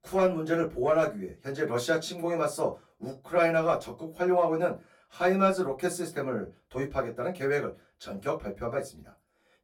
문제를 보완하기 위해 현재 러시아 침공에 맞서 우크라이나가 적극 활용하고 있는 하이마즈 로켓 시스템을 도입하겠다는 계획을 전격 발표한 바 있습니다.